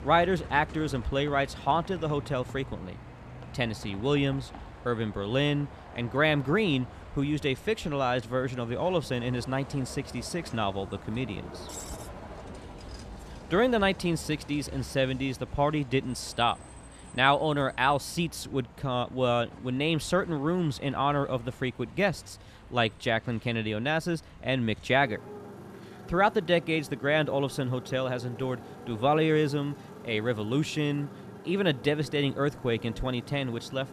Writers, actors, and playwrights haunted the hotel frequently. Tennessee Williams, Irvin Berlin, and Graham Greene, who used a fictionalized version of the Oliveson in his 1966 novel, The Comedians. During the 1960s and 70s, the party didn't stop. Now owner Al Seats would, co- wa- would name certain rooms in honor of the frequent guests, like Jacqueline Kennedy Onassis and Mick Jagger. Throughout the decades, the Grand Olufsen Hotel has endured Duvalierism, a revolution, even a devastating earthquake in 2010 which left